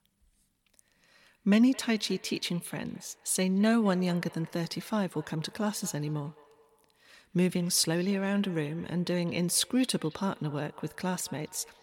Many Tai Chi teaching friends say no one younger than 35 will come to classes anymore. Moving slowly around a room and doing inscrutable partner work with classmates